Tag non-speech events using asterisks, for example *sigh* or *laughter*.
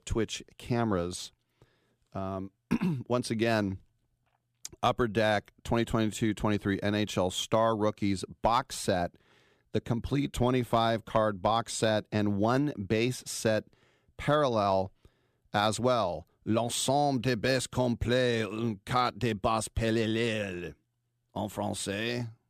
Twitch cameras. Um, *clears throat* once again, upper deck, 2022-23 NHL star rookies box set, the complete 25-card box set and one base set parallel as well. L'ensemble des bases complets, une carte des bases En francais.